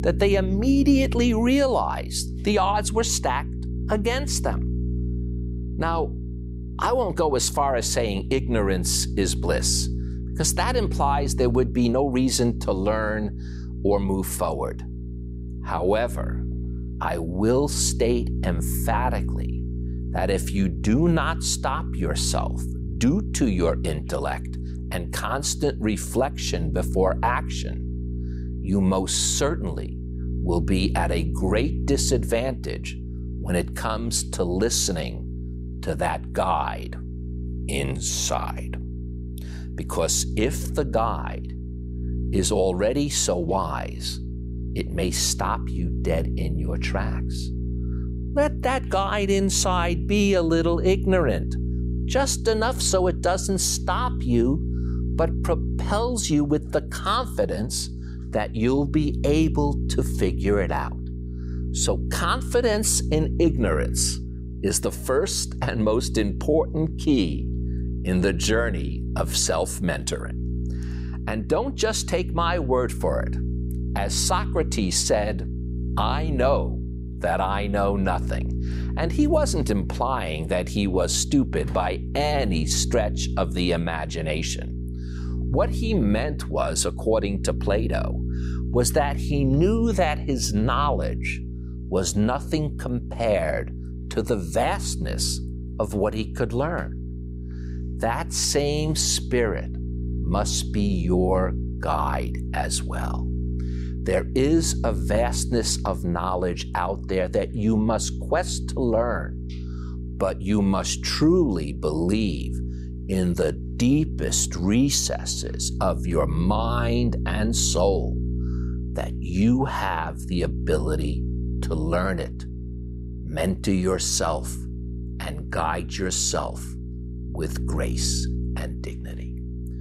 that they immediately realized the odds were stacked against them. Now, I won't go as far as saying ignorance is bliss because that implies there would be no reason to learn or move forward. However, I will state emphatically that if you do not stop yourself due to your intellect, and constant reflection before action you most certainly will be at a great disadvantage when it comes to listening to that guide inside because if the guide is already so wise it may stop you dead in your tracks let that guide inside be a little ignorant just enough so it doesn't stop you but propels you with the confidence that you'll be able to figure it out. So, confidence in ignorance is the first and most important key in the journey of self mentoring. And don't just take my word for it. As Socrates said, I know that I know nothing. And he wasn't implying that he was stupid by any stretch of the imagination. What he meant was, according to Plato, was that he knew that his knowledge was nothing compared to the vastness of what he could learn. That same spirit must be your guide as well. There is a vastness of knowledge out there that you must quest to learn, but you must truly believe in the deepest recesses of your mind and soul, that you have the ability to learn it. Mentor yourself and guide yourself with grace and dignity.